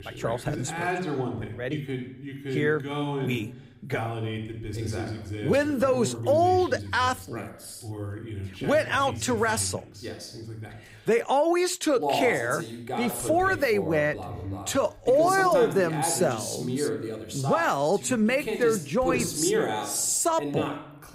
by Charles Haddon Spurgeon. Are you ready? Here we go. When those old athletes went out to wrestle, they always took care before they went to oil themselves well to make their joints supple.